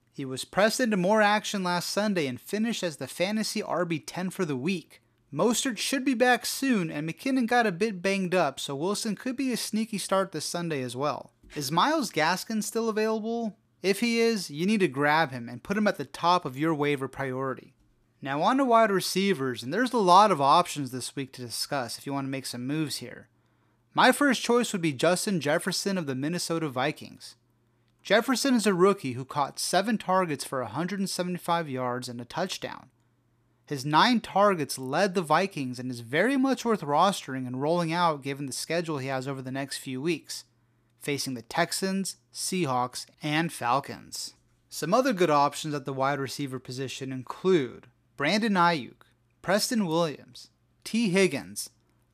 He was pressed into more action last Sunday and finished as the fantasy RB10 for the week. Mostert should be back soon, and McKinnon got a bit banged up, so Wilson could be a sneaky start this Sunday as well. Is Miles Gaskin still available? If he is, you need to grab him and put him at the top of your waiver priority. Now, on to wide receivers, and there's a lot of options this week to discuss if you want to make some moves here. My first choice would be Justin Jefferson of the Minnesota Vikings. Jefferson is a rookie who caught seven targets for 175 yards and a touchdown. His nine targets led the Vikings and is very much worth rostering and rolling out given the schedule he has over the next few weeks, facing the Texans, Seahawks, and Falcons. Some other good options at the wide receiver position include. Brandon Ayuk, Preston Williams, T. Higgins,